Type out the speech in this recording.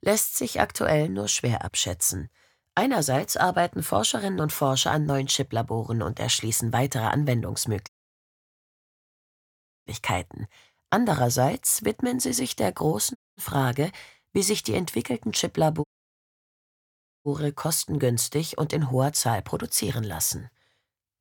lässt sich aktuell nur schwer abschätzen. Einerseits arbeiten Forscherinnen und Forscher an neuen Chip-Laboren und erschließen weitere Anwendungsmöglichkeiten. Andererseits widmen sie sich der großen Frage, wie sich die entwickelten Chiplabore kostengünstig und in hoher Zahl produzieren lassen.